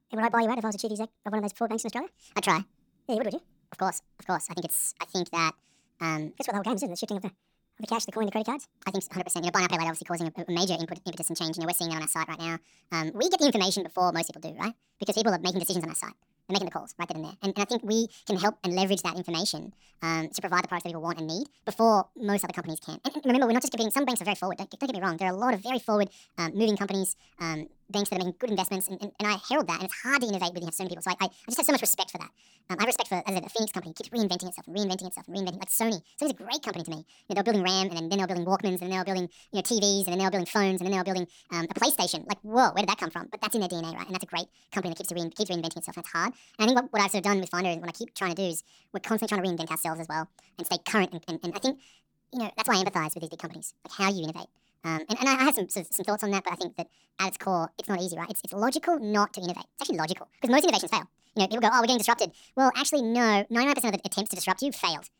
And would I buy you out if I was a chief exec of one of those four banks in Australia? I'd try. Yeah, you would, would you? Of course. Of course. I think it's – I think that – um, That's what the whole game is, isn't it? The shifting of the, of the cash, the coin, the credit cards? I think 100%. You know, buying our pay later, obviously causing a, a major input impetus and change. You know, we're seeing that on our site right now. Um, we get the information before most people do, right? Because people are making decisions on our site. They're making the calls right then and there. And, and I think we can help and leverage that information um, to provide the products that people want and need before most other companies can. And, and remember, we're not just competing. Some banks are very forward. Don't, don't get me wrong. There are a lot of very forward um, moving companies, um, banks that are making good investments. And, and and I herald that. And it's hard to innovate when you have so many people. So I I, I just have so much respect for that. Um, I have respect for, as I said, a Phoenix company it keeps reinventing itself and reinventing itself and reinventing. Like Sony. Sony is a great company to me. You know, they were building RAM, and then, then they were building Walkmans, and then they were building, you know, TVs, and then they were building phones, and then they were building um, a PlayStation. Like, whoa, where did that come from? But that's in their DNA, right? And that's a great company that keeps to rein- keeps reinventing itself, and it's hard. And I think what what I've sort of done with Finder, and what I keep trying to do is, we're constantly trying to reinvent ourselves as well, and stay current, and and and I think, you know, that's why I empathize with these big companies. Like, how do you innovate? Um, and, and I, I have some, sort of some thoughts on that, but I think that at its core, it's not easy, right? It's, it's logical not to innovate. It's actually logical because most innovations fail. You know, people go, oh, we're getting disrupted. Well, actually, no, 99% of the attempts to disrupt you failed.